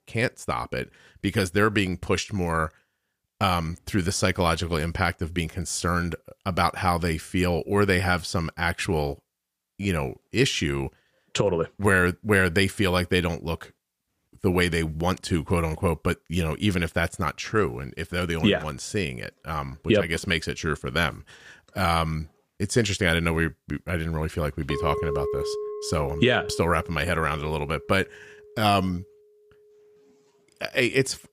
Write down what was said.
can't stop it because they're being pushed more um through the psychological impact of being concerned about how they feel or they have some actual you know issue totally where where they feel like they don't look the way they want to quote unquote but you know even if that's not true and if they're the only yeah. ones seeing it um which yep. i guess makes it true for them um it's interesting I didn't know we, we I didn't really feel like we'd be talking about this. So, I'm yeah. still wrapping my head around it a little bit, but um I, it's I,